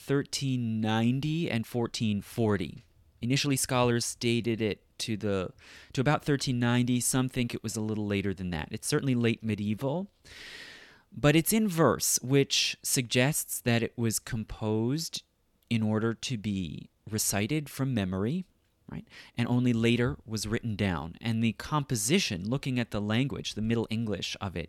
and 1440 initially scholars dated it to the to about 1390 some think it was a little later than that it's certainly late medieval but it's in verse which suggests that it was composed in order to be recited from memory right and only later was written down and the composition looking at the language the middle english of it